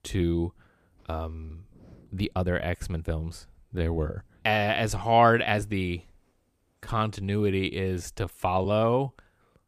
to um, the other X-Men films there were. A- as hard as the continuity is to follow,